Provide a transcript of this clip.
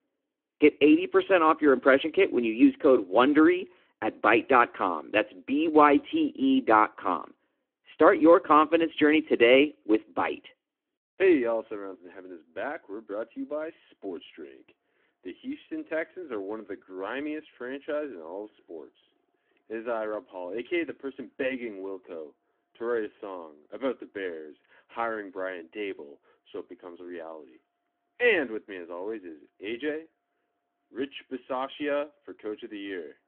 Get 80% off your impression kit when you use code WONDERY at Byte.com. That's B-Y-T-E dot Start your confidence journey today with Byte. Hey, all seven rounds in heaven is back. We're brought to you by Sports Drink. The Houston Texans are one of the grimiest franchises in all of sports. It is I, Rob Paul, a.k.a. the person begging Wilco to write a song about the Bears, hiring Brian Dable so it becomes a reality. And with me, as always, is A.J., Rich Bisaccia for Coach of the Year.